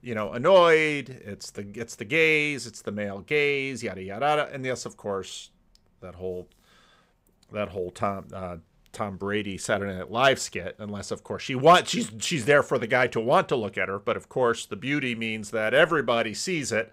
you know annoyed. It's the it's the gaze, it's the male gaze, yada yada. And yes, of course, that whole that whole Tom uh, Tom Brady Saturday Night Live skit. Unless of course she wants she's she's there for the guy to want to look at her, but of course the beauty means that everybody sees it.